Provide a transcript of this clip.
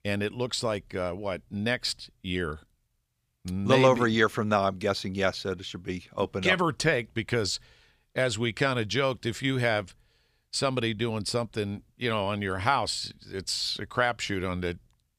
And it looks like, uh, what, next year. Maybe, a little over a year from now, I'm guessing, yes, that it should be open. Give up. or take, because... As we kind of joked, if you have somebody doing something, you know, on your house, it's a crapshoot on the